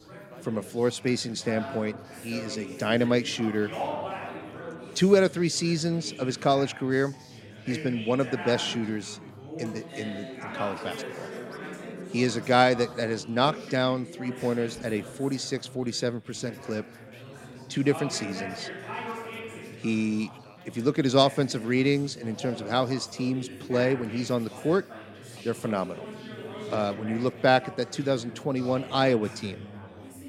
from a floor spacing standpoint. He is a dynamite shooter. Two out of three seasons of his college career, he's been one of the best shooters in the in the in college basketball. He is a guy that, that has knocked down three pointers at a 46 47% clip two different seasons. He, if you look at his offensive readings and in terms of how his teams play when he's on the court, they're phenomenal. Uh, when you look back at that 2021 Iowa team